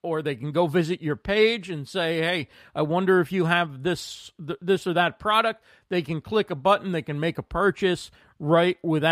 or they can go visit your page and say hey i wonder if you have this th- this or that product they can click a button they can make a purchase right